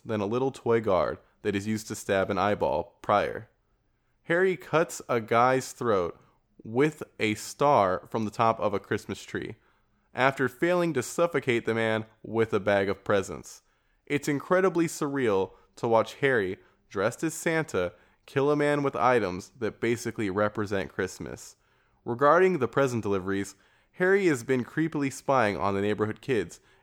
than a little toy guard that is used to stab an eyeball prior. Harry cuts a guy's throat with a star from the top of a Christmas tree. After failing to suffocate the man with a bag of presents, it's incredibly surreal to watch Harry, dressed as Santa, kill a man with items that basically represent Christmas. Regarding the present deliveries, Harry has been creepily spying on the neighborhood kids